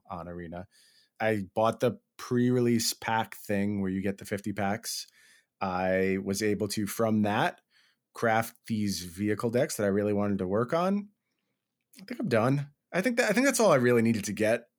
on Arena. I bought the pre-release pack thing where you get the fifty packs. I was able to from that craft these vehicle decks that I really wanted to work on. I think I'm done. I think, that, I think that's all i really needed to get